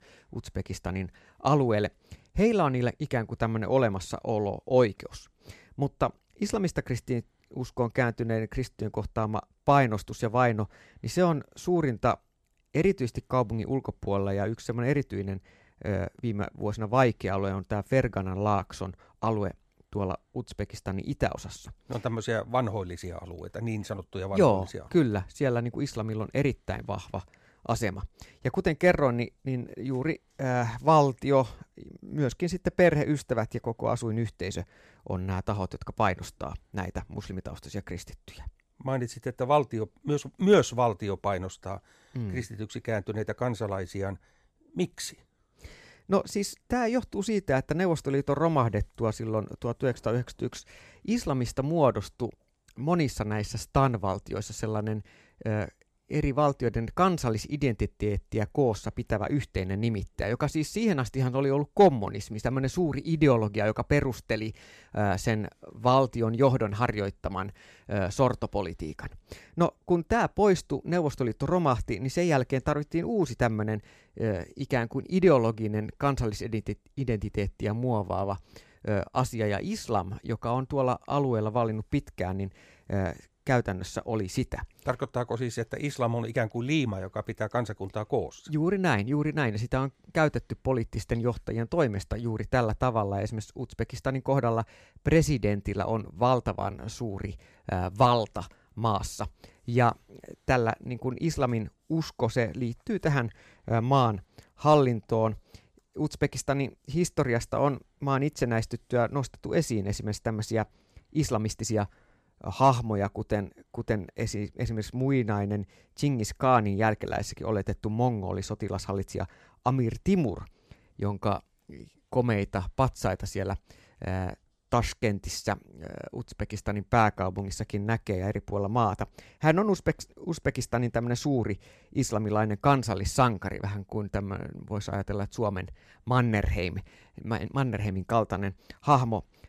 Uzbekistanin alueelle. Heillä on niillä ikään kuin tämmöinen olemassaolo-oikeus. Mutta islamista kristittyjä uskoon kääntyneiden kristittyjen kohtaama painostus ja vaino, niin se on suurinta erityisesti kaupungin ulkopuolella ja yksi erityinen ö, viime vuosina vaikea alue on tämä Ferganan laakson alue tuolla Uzbekistanin itäosassa. Ne on tämmöisiä vanhoillisia alueita, niin sanottuja vanhoillisia. Joo, alueita. kyllä. Siellä niin kuin islamilla on erittäin vahva Asema. Ja kuten kerron, niin, niin juuri äh, valtio, myöskin sitten perheystävät ja koko asuinyhteisö on nämä tahot, jotka painostaa näitä muslimitaustisia kristittyjä. Mainitsit, että valtio, myös, myös valtio painostaa kristityksi mm. kääntyneitä kansalaisiaan. Miksi? No siis tämä johtuu siitä, että Neuvostoliiton romahdettua silloin tuo 1991. Islamista muodostui monissa näissä stanvaltioissa sellainen äh, eri valtioiden kansallisidentiteettiä koossa pitävä yhteinen nimittäjä, joka siis siihen astihan oli ollut kommunismi, tämmöinen suuri ideologia, joka perusteli äh, sen valtion johdon harjoittaman äh, sortopolitiikan. No, kun tämä poistui, Neuvostoliitto romahti, niin sen jälkeen tarvittiin uusi tämmöinen äh, ikään kuin ideologinen kansallisidentiteettiä muovaava äh, asia ja islam, joka on tuolla alueella valinnut pitkään, niin äh, Käytännössä oli sitä. Tarkoittaako siis, että islam on ikään kuin liima, joka pitää kansakuntaa koossa? Juuri näin, juuri näin. Sitä on käytetty poliittisten johtajien toimesta juuri tällä tavalla. Esimerkiksi Uzbekistanin kohdalla presidentillä on valtavan suuri valta maassa. Ja tällä niin kuin islamin usko, se liittyy tähän maan hallintoon. Uzbekistanin historiasta on maan itsenäistyttyä nostettu esiin esimerkiksi tämmöisiä islamistisia hahmoja, kuten, kuten esi, esimerkiksi muinainen Chingis Khanin jälkeläissäkin oletettu mongoli sotilashallitsija Amir Timur, jonka komeita patsaita siellä taskentissä äh, Tashkentissä, äh, Uzbekistanin pääkaupungissakin näkee ja eri puolilla maata. Hän on Uzbekistanin suuri islamilainen kansallissankari, vähän kuin tämmönen, voisi ajatella, että Suomen Mannerheim, Mannerheimin kaltainen hahmo.